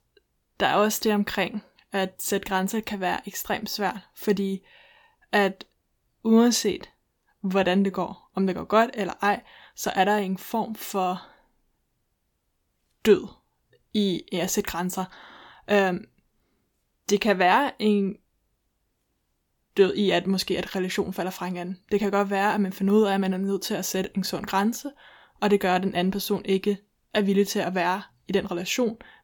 der er også det omkring, at sætte grænser kan være ekstremt svært, fordi at uanset hvordan det går, om det går godt eller ej, så er der en form for død i at sætte grænser. Øhm, det kan være en død i, at måske et relation falder fra hinanden. Det kan godt være, at man finder ud af, at man er nødt til at sætte en sund grænse, og det gør, at den anden person ikke er villig til at være i den relation,